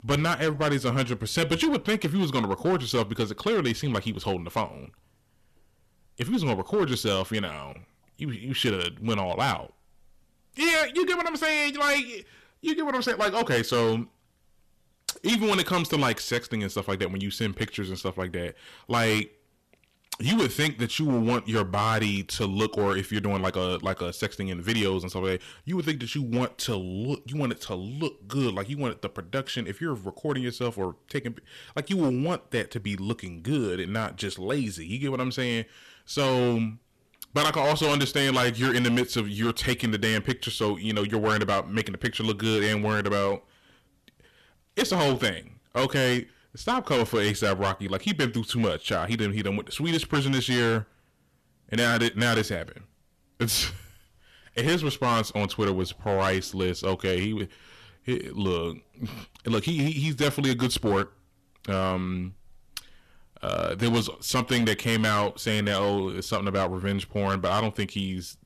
but not everybody's a hundred percent, but you would think if he was going to record yourself, because it clearly seemed like he was holding the phone. If he was going to record yourself, you know, you, you should have went all out. Yeah. You get what I'm saying? Like you get what I'm saying? Like, okay. So even when it comes to like sexting and stuff like that, when you send pictures and stuff like that, like, you would think that you will want your body to look, or if you're doing like a, like a sexting in videos and stuff like that, you would think that you want to look, you want it to look good. Like you want it, the production, if you're recording yourself or taking, like you will want that to be looking good and not just lazy. You get what I'm saying? So, but I can also understand like you're in the midst of, you're taking the damn picture. So, you know, you're worried about making the picture look good and worried about, it's a whole thing. Okay. Stop coming for ASAP Rocky. Like he been through too much. Child. He done he done went to Swedish prison this year. And now, did, now this happened. It's and his response on Twitter was priceless. Okay, he, he look look, he he's definitely a good sport. Um uh there was something that came out saying that oh it's something about revenge porn, but I don't think he's